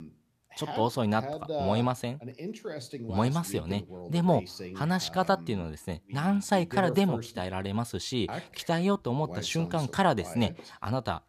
。ちょっと遅いなとか思いません思いますよね。でも、話し方っていうのはですね、何歳からでも鍛えられますし、鍛えようと思った瞬間からですね、あなた